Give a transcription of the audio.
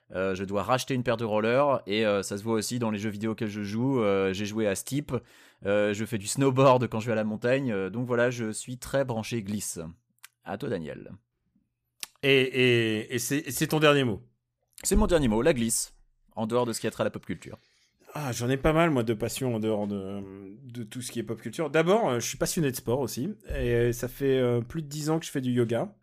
je dois racheter une paire de rollers et euh, ça se voit aussi dans les jeux vidéo que je joue euh, j'ai joué à Steep euh, je fais du snowboard quand je vais à la montagne euh, donc voilà je suis très branché glisse à toi, Daniel. Et, et, et, c'est, et c'est ton dernier mot C'est mon dernier mot, la glisse, en dehors de ce qui a trait à la pop culture. Ah, j'en ai pas mal, moi, de passion en dehors de, de tout ce qui est pop culture. D'abord, je suis passionné de sport aussi. Et ça fait euh, plus de dix ans que je fais du yoga.